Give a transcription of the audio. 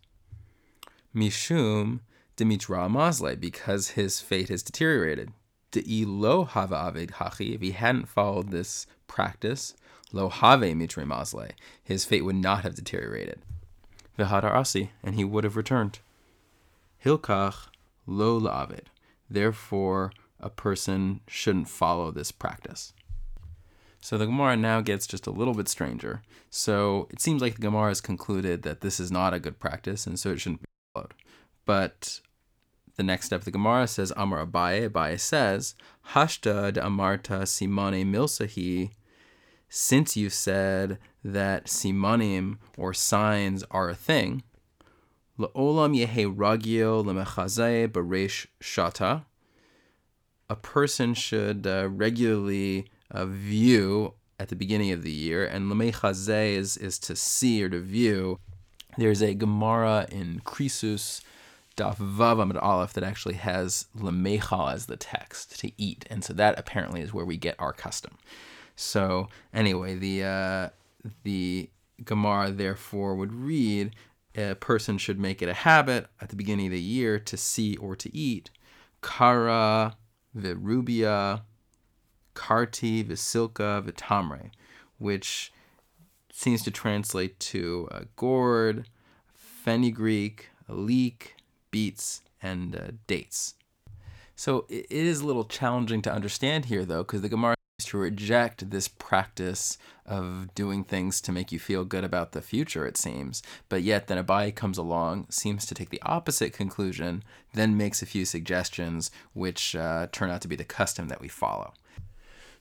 mishum Dimitra Masle, because his fate has deteriorated. De Hachi, if he hadn't followed this practice, Lohave Mitri his fate would not have deteriorated. and he would have returned. Therefore, a person shouldn't follow this practice. So the Gemara now gets just a little bit stranger. So it seems like the Gemara has concluded that this is not a good practice, and so it shouldn't be followed. But the next step of the Gemara says, Amara Bae, Bae says, Hashta Amarta simane milsahi, since you said that simanim, or signs, are a thing, le'olam yehe ragio shata. A person should uh, regularly uh, view at the beginning of the year, and lamechazaye is, is to see or to view. There's a Gemara in Crisus that actually has lemecha as the text to eat, and so that apparently is where we get our custom. So anyway, the, uh, the Gamar therefore would read a person should make it a habit at the beginning of the year to see or to eat Kara Virubia Karti Visilka Vitamre, which seems to translate to a gourd, fenigreek, a leek. Beats and uh, dates. So it is a little challenging to understand here though, because the Gemara seems to reject this practice of doing things to make you feel good about the future, it seems. But yet then Abai comes along, seems to take the opposite conclusion, then makes a few suggestions which uh, turn out to be the custom that we follow.